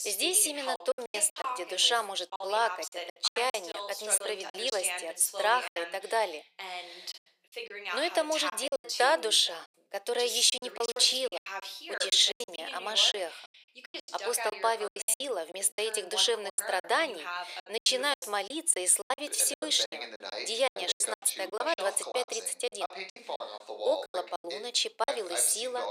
Здесь именно то место, где душа может плакать от отчаяния, от несправедливости, от страха и так далее. Но это может делать та душа которая еще не получила утешения Амашехам. Апостол Павел и Сила вместо этих душевных страданий начинают молиться и славить Всевышнего. Деяние, 16 глава, 25-31. «Около полуночи Павел и Сила,